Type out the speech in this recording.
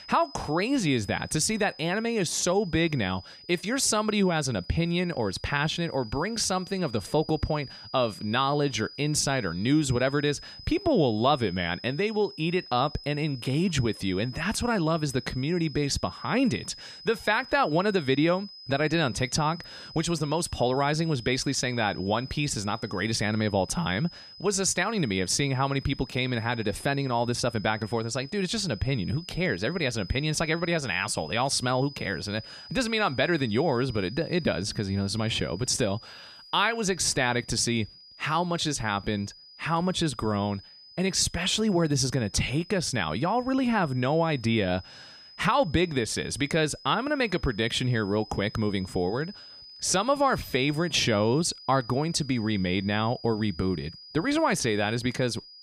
How crazy is that? To see that anime is so big now. If you're somebody who has an opinion or is passionate or brings something of the focal point of knowledge or insight or news whatever it is, people will love it, man, and they will eat it up and engage with you. And that's what I love is the community base behind it. The fact that one of the video that i did on tiktok which was the most polarizing was basically saying that one piece is not the greatest anime of all time it was astounding to me of seeing how many people came and had to defending and all this stuff and back and forth it's like dude it's just an opinion who cares everybody has an opinion it's like everybody has an asshole they all smell who cares and it doesn't mean i'm better than yours but it, it does because you know this is my show but still i was ecstatic to see how much has happened how much has grown and especially where this is going to take us now y'all really have no idea how big this is because I'm gonna make a prediction here, real quick, moving forward. Some of our favorite shows are going to be remade now or rebooted. The reason why I say that is because